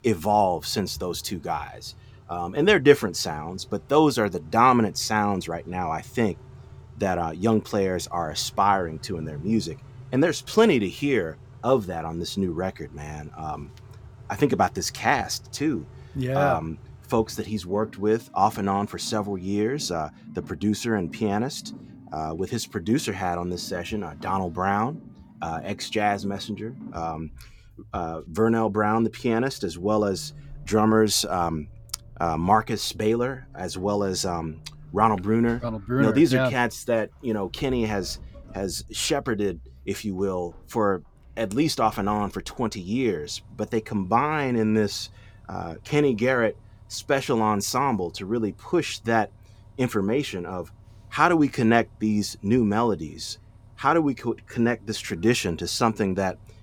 evolve since those two guys. Um, And they're different sounds, but those are the dominant sounds right now, I think, that uh, young players are aspiring to in their music. And there's plenty to hear of that on this new record, man. Um, I think about this cast, too. Yeah. Um, Folks that he's worked with off and on for several years, uh, the producer and pianist uh, with his producer hat on this session, uh, Donald Brown, uh, ex-Jazz Messenger, um, uh, Vernell Brown, the pianist, as well as drummers um, uh, Marcus Baylor, as well as um, Ronald Bruner. Ronald Brunner, now, these yeah. are cats that you know Kenny has has shepherded, if you will, for at least off and on for twenty years. But they combine in this uh, Kenny Garrett. Special ensemble to really push that information of how do we connect these new melodies? How do we connect this tradition to something that